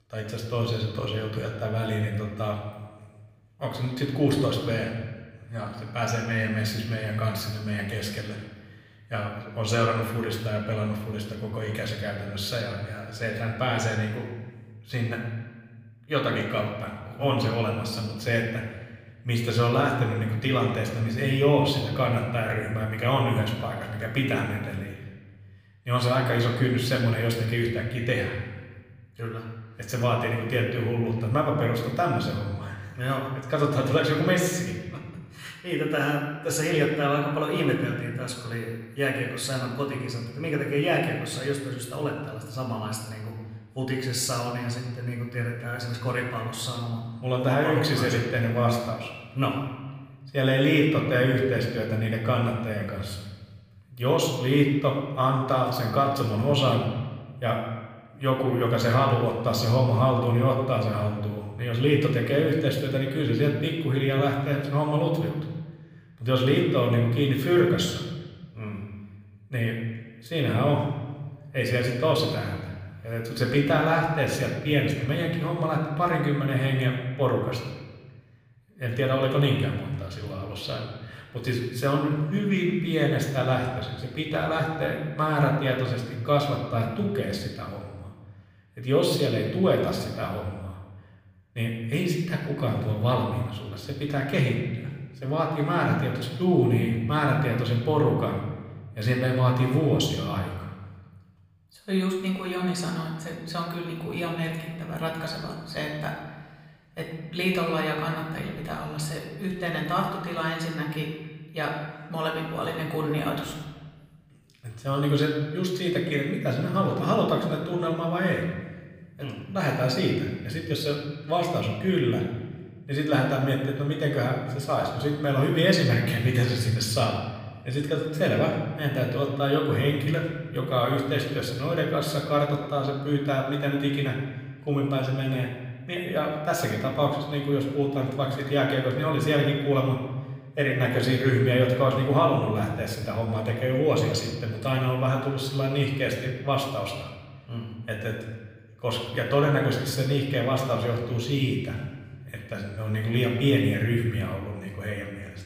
tai itse toiseen se toiseen joutuu jättää väliin, niin tota, onko se nyt sitten 16 V? Ja se pääsee meidän messis meidän kanssa meidän keskelle. Ja on seurannut fudista ja pelannut fudista koko ikässä käytännössä. Ja, ja, se, että hän pääsee niinku sinne jotakin kautta, kun on se olemassa. Mutta se, että mistä se on lähtenyt niinku tilanteesta, missä ei ole sitä kannattajaryhmää, mikä on yhdessä paikassa, mikä pitää meteliä niin on se aika iso kynnys semmoinen jostakin yhtäkkiä tehdä. Kyllä. Et se vaatii niinku tiettyä hulluutta, että mäpä perustan tämmöisen homman. Joo. Et katsotaan, tuleeko joku messi. niin, tätähän, tässä hiljattain aika paljon ihmeteltiin taas, kun oli jääkiekossa mm kotikisat, että minkä takia jääkiekossa jostain syystä ole tällaista samanlaista niin kuin futiksessa on ja sitten niin kuin tiedetään, esimerkiksi koripallossa on oma, Mulla on oma tähän yksi vastaus. No. Siellä ei liitto tee yhteistyötä niiden kannattajien kanssa. Jos liitto antaa sen katsomon osan ja joku, joka se haluaa ottaa se homma haltuun, niin ottaa se haltuun. Niin jos liitto tekee yhteistyötä, niin kyllä se sieltä pikkuhiljaa lähtee, se homma lutviutuu. Mutta jos liitto on niinku kiinni fyrkassa, mm. niin siinähän on. Ei siellä sitten ole sitä häntä. Et se pitää lähteä sieltä pienestä. Meidänkin homma lähti parinkymmenen hengen porukasta. En tiedä, oliko niinkään montaa silloin alussa. Mutta siis, se on hyvin pienestä lähtöisin. Se pitää lähteä määrätietoisesti kasvattaa ja tukea sitä hommaa. Et jos siellä ei tueta sitä hommaa, niin ei sitä kukaan tuo valmiina sulle. Se pitää kehittyä. Se vaatii määrätietoista duunia, määrätietoisen porukan, ja siihen me vaatii vuosia aikaa. Se on just niin kuin Joni sanoi, että se, se on kyllä niin kuin ihan merkittävä ratkaiseva se, että että liitolla ja kannattajilla pitää olla se yhteinen tahtotila ensinnäkin ja molemminpuolinen kunnioitus. Et se on niinku se just siitäkin, että mitä sinne halutaan. Halutaanko sinne tunnelmaa vai ei? Hmm. Lähdetään siitä. Ja sitten jos se vastaus on kyllä, niin sitten lähdetään miettimään, että no mitenköhän se saisi. No sitten meillä on hyviä esimerkkejä, miten se sinne saa. Sitten katsotaan, että selvä. Meidän täytyy ottaa joku henkilö, joka on yhteistyössä noiden kanssa, kartottaa se, pyytää mitä nyt ikinä, kumminpäin se menee. Ja tässäkin tapauksessa, niin kuin jos puhutaan nyt vaikka siitä jääkiekoista, niin oli sielläkin kuulemma erinäköisiä ryhmiä, jotka olisivat niin halunnut lähteä sitä hommaa tekemään jo vuosia sitten, mutta aina on vähän tullut sillä ihkeästi vastausta. Mm. Et, et, koska, ja todennäköisesti se nihkeä vastaus johtuu siitä, että ne on niin kuin liian pieniä ryhmiä ollut niin kuin heidän